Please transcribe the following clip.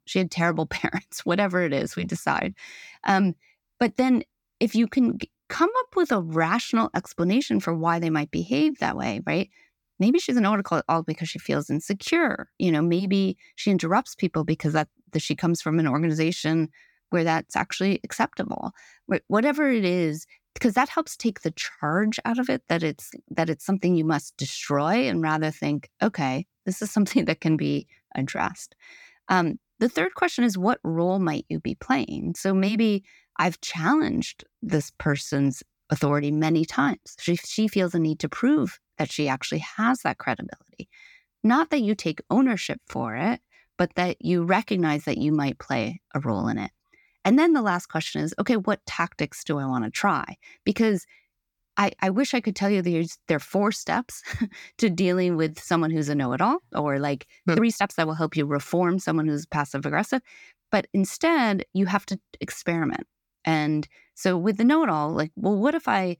she had terrible parents, whatever it is, we decide. Um, but then if you can g- come up with a rational explanation for why they might behave that way, right? Maybe she's an article old- all because she feels insecure. you know, maybe she interrupts people because that, that she comes from an organization where that's actually acceptable. Right? Whatever it is, because that helps take the charge out of it that it's that it's something you must destroy and rather think, okay, this is something that can be addressed. Um, the third question is what role might you be playing? So maybe I've challenged this person's authority many times. She, she feels a need to prove that she actually has that credibility. Not that you take ownership for it, but that you recognize that you might play a role in it. And then the last question is okay, what tactics do I want to try? Because I, I wish I could tell you there's there are four steps to dealing with someone who's a know it all, or like mm. three steps that will help you reform someone who's passive aggressive. But instead, you have to experiment. And so with the know it all, like, well, what if I